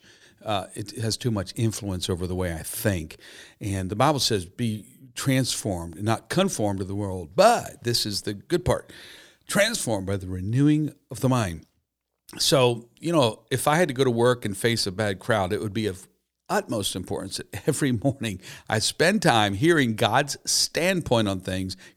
it has too much influence over the way I think. And the Bible says be. Transformed, not conformed to the world, but this is the good part transformed by the renewing of the mind. So, you know, if I had to go to work and face a bad crowd, it would be of utmost importance that every morning I spend time hearing God's standpoint on things,